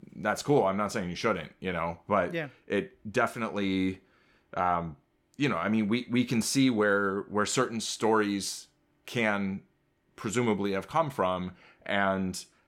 that's cool i'm not saying you shouldn't you know but yeah. it definitely um you know i mean we we can see where where certain stories can presumably have come from and